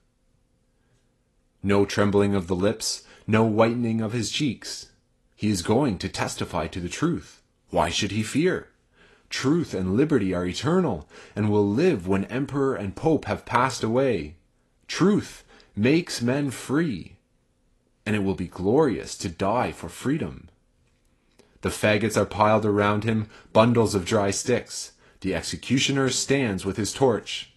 No trembling of the lips, no whitening of his cheeks. He is going to testify to the truth. Why should he fear? Truth and liberty are eternal and will live when emperor and pope have passed away. Truth makes men free, and it will be glorious to die for freedom. The faggots are piled around him, bundles of dry sticks. The executioner stands with his torch.